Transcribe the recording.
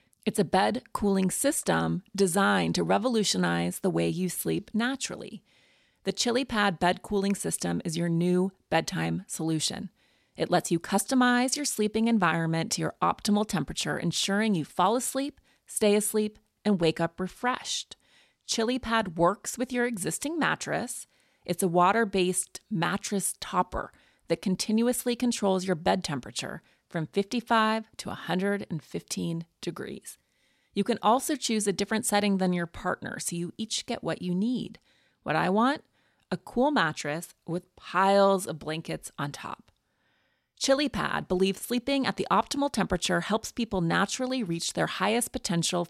It's a bed cooling system designed to revolutionize the way you sleep naturally. The ChiliPad bed cooling system is your new bedtime solution. It lets you customize your sleeping environment to your optimal temperature, ensuring you fall asleep, stay asleep, and wake up refreshed. ChiliPad works with your existing mattress. It's a water based mattress topper that continuously controls your bed temperature from 55 to 115 degrees. You can also choose a different setting than your partner so you each get what you need. What I want, a cool mattress with piles of blankets on top. ChiliPad believes sleeping at the optimal temperature helps people naturally reach their highest potential